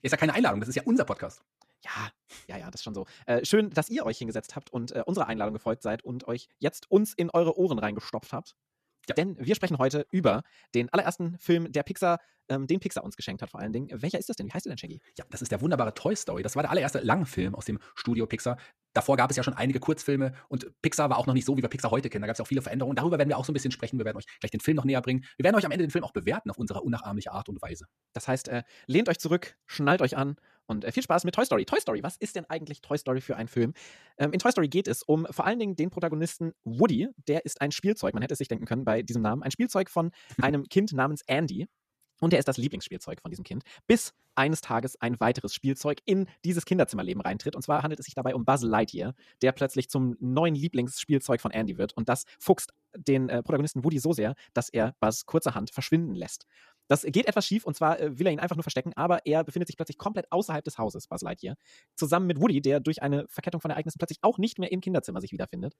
ist ja keine Einladung, das ist ja unser Podcast. Ja, ja, ja, das ist schon so. Äh, schön, dass ihr euch hingesetzt habt und äh, unserer Einladung gefolgt seid und euch jetzt uns in eure Ohren reingestopft habt. Ja. Denn wir sprechen heute über den allerersten Film der Pixar, ähm, den Pixar uns geschenkt hat vor allen Dingen. Welcher ist das denn? Wie heißt er denn, Shaggy? Ja, das ist der wunderbare Toy Story. Das war der allererste Langfilm aus dem Studio Pixar. Davor gab es ja schon einige Kurzfilme. Und Pixar war auch noch nicht so, wie wir Pixar heute kennen. Da gab es ja auch viele Veränderungen. Darüber werden wir auch so ein bisschen sprechen. Wir werden euch gleich den Film noch näher bringen. Wir werden euch am Ende den Film auch bewerten auf unsere unnachahmliche Art und Weise. Das heißt, äh, lehnt euch zurück. Schnallt euch an und viel Spaß mit Toy Story. Toy Story, was ist denn eigentlich Toy Story für ein Film? Ähm, in Toy Story geht es um vor allen Dingen den Protagonisten Woody. Der ist ein Spielzeug, man hätte es sich denken können bei diesem Namen, ein Spielzeug von einem Kind namens Andy. Und der ist das Lieblingsspielzeug von diesem Kind. Bis. Eines Tages ein weiteres Spielzeug in dieses Kinderzimmerleben reintritt. Und zwar handelt es sich dabei um Buzz Lightyear, der plötzlich zum neuen Lieblingsspielzeug von Andy wird. Und das fuchst den äh, Protagonisten Woody so sehr, dass er Buzz kurzerhand verschwinden lässt. Das geht etwas schief. Und zwar äh, will er ihn einfach nur verstecken. Aber er befindet sich plötzlich komplett außerhalb des Hauses, Buzz Lightyear zusammen mit woody der durch eine verkettung von ereignissen plötzlich auch nicht mehr im kinderzimmer sich wiederfindet